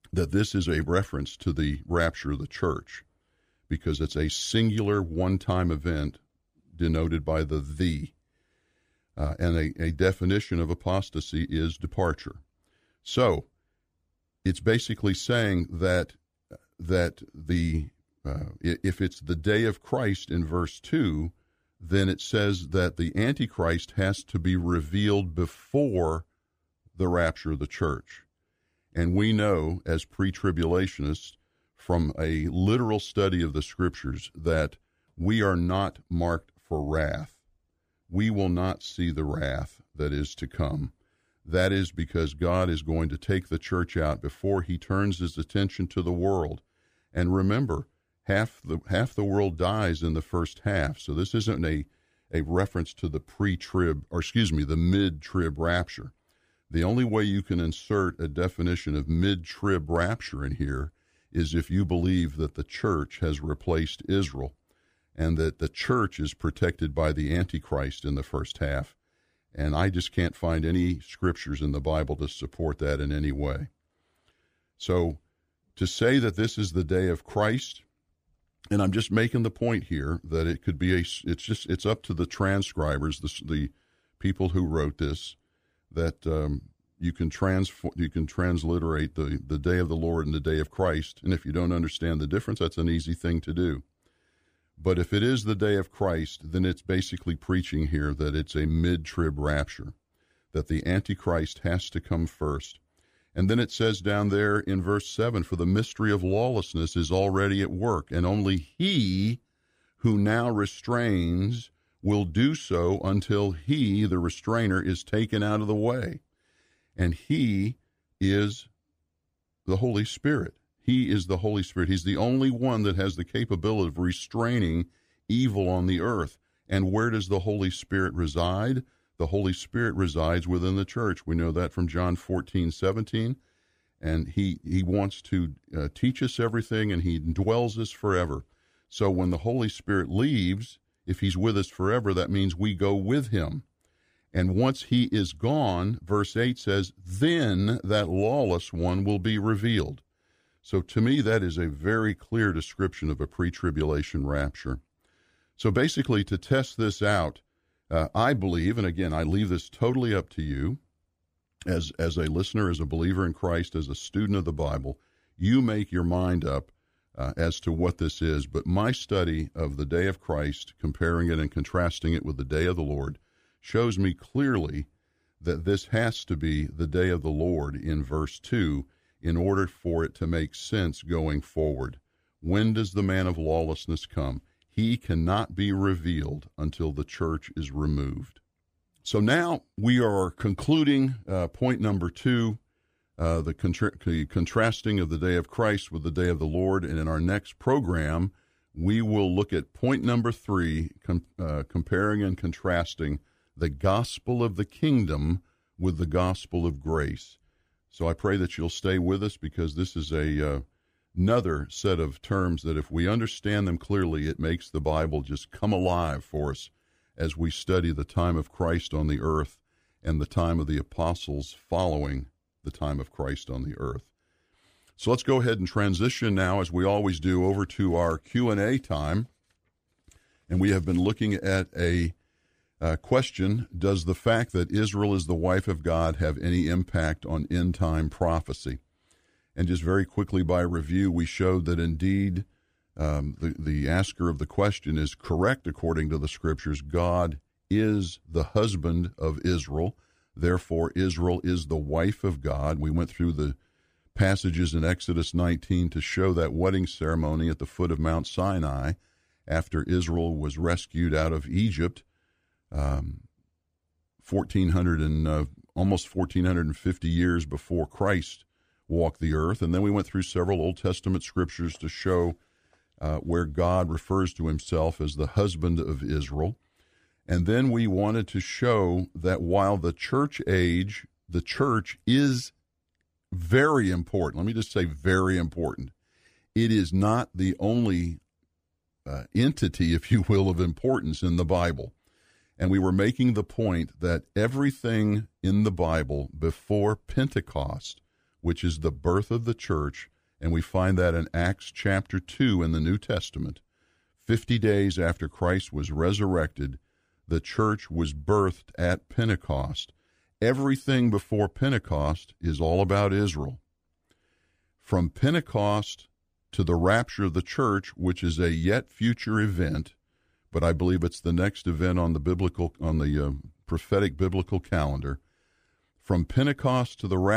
that this is a reference to the rapture of the church because it's a singular one time event denoted by the the. Uh, and a, a definition of apostasy is departure so it's basically saying that that the uh, if it's the day of christ in verse two then it says that the antichrist has to be revealed before the rapture of the church and we know as pre tribulationists from a literal study of the scriptures that we are not marked for wrath we will not see the wrath that is to come that is because god is going to take the church out before he turns his attention to the world and remember half the half the world dies in the first half so this isn't a, a reference to the pre trib or excuse me the mid trib rapture the only way you can insert a definition of mid trib rapture in here is if you believe that the church has replaced israel. And that the church is protected by the antichrist in the first half, and I just can't find any scriptures in the Bible to support that in any way. So to say that this is the day of Christ, and I'm just making the point here that it could be a—it's just—it's up to the transcribers, the, the people who wrote this, that um, you can transform, you can transliterate the the day of the Lord and the day of Christ, and if you don't understand the difference, that's an easy thing to do. But if it is the day of Christ, then it's basically preaching here that it's a mid trib rapture, that the Antichrist has to come first. And then it says down there in verse 7 For the mystery of lawlessness is already at work, and only he who now restrains will do so until he, the restrainer, is taken out of the way. And he is the Holy Spirit. He is the Holy Spirit. He's the only one that has the capability of restraining evil on the earth. And where does the Holy Spirit reside? The Holy Spirit resides within the church. We know that from John fourteen, seventeen, and he, he wants to uh, teach us everything and he dwells us forever. So when the Holy Spirit leaves, if he's with us forever, that means we go with him. And once he is gone, verse eight says, Then that lawless one will be revealed. So, to me, that is a very clear description of a pre tribulation rapture. So, basically, to test this out, uh, I believe, and again, I leave this totally up to you as, as a listener, as a believer in Christ, as a student of the Bible, you make your mind up uh, as to what this is. But my study of the day of Christ, comparing it and contrasting it with the day of the Lord, shows me clearly that this has to be the day of the Lord in verse 2. In order for it to make sense going forward, when does the man of lawlessness come? He cannot be revealed until the church is removed. So now we are concluding uh, point number two uh, the, contra- the contrasting of the day of Christ with the day of the Lord. And in our next program, we will look at point number three com- uh, comparing and contrasting the gospel of the kingdom with the gospel of grace. So, I pray that you'll stay with us because this is a uh, another set of terms that, if we understand them clearly, it makes the Bible just come alive for us as we study the time of Christ on the earth and the time of the apostles following the time of Christ on the earth. So, let's go ahead and transition now, as we always do, over to our QA time. And we have been looking at a. Uh, question does the fact that israel is the wife of god have any impact on end time prophecy and just very quickly by review we showed that indeed um, the, the asker of the question is correct according to the scriptures god is the husband of israel therefore israel is the wife of god we went through the passages in exodus 19 to show that wedding ceremony at the foot of mount sinai after israel was rescued out of egypt um, 1400 and uh, almost 1450 years before Christ walked the earth. And then we went through several Old Testament scriptures to show uh, where God refers to himself as the husband of Israel. And then we wanted to show that while the church age, the church is very important, let me just say very important, it is not the only uh, entity, if you will, of importance in the Bible. And we were making the point that everything in the Bible before Pentecost, which is the birth of the church, and we find that in Acts chapter 2 in the New Testament, 50 days after Christ was resurrected, the church was birthed at Pentecost. Everything before Pentecost is all about Israel. From Pentecost to the rapture of the church, which is a yet future event, but I believe it's the next event on the biblical, on the uh, prophetic biblical calendar, from Pentecost to the